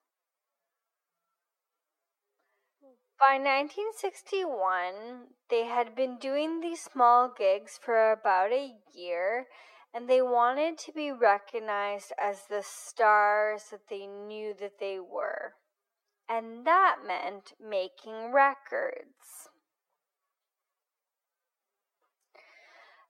By 1961, they had been doing these small gigs for about a year, and they wanted to be recognized as the stars that they knew that they were, and that meant making records.